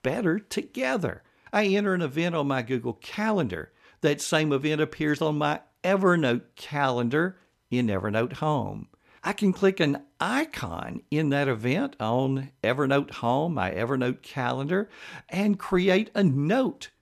better together. I enter an event on my Google Calendar. That same event appears on my Evernote calendar in Evernote Home. I can click an icon in that event on Evernote Home, my Evernote calendar, and create a note